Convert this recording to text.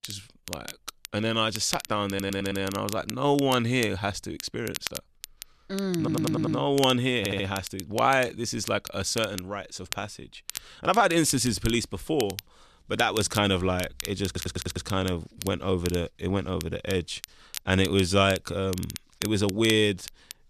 Just. Like and then I just sat down there and I was like, no one here has to experience that. Mm. No one here has to. Why this is like a certain rites of passage? And I've had instances of police before, but that was kind of like it just kind of went over the it went over the edge, and it was like um, it was a weird